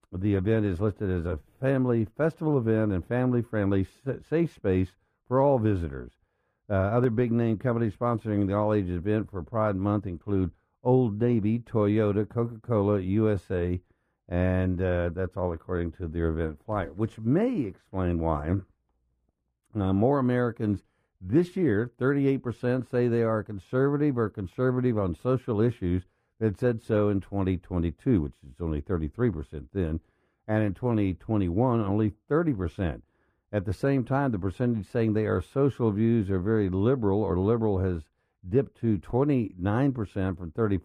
the event is listed as a family festival event and family friendly safe space for all visitors. Uh, other big name companies sponsoring the all ages event for Pride Month include Old Navy, Toyota, Coca Cola, USA and uh, that's all according to their event flyer, which may explain why. Uh, more americans this year, 38% say they are conservative or conservative on social issues. than said so in 2022, which is only 33% then, and in 2021, only 30%. at the same time, the percentage saying they are social views are very liberal or liberal has dipped to 29% from